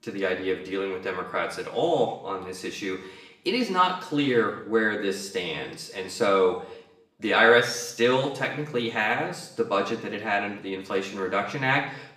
to the idea of dealing with democrats at all on this issue it is not clear where this stands and so the IRS still technically has the budget that it had under the Inflation Reduction Act,